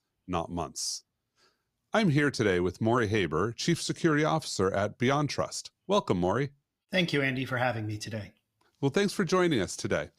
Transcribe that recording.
not months. I'm here today with Maury Haber, Chief Security Officer at Beyond Trust. Welcome, Maury. Thank you, Andy, for having me today. Well, thanks for joining us today.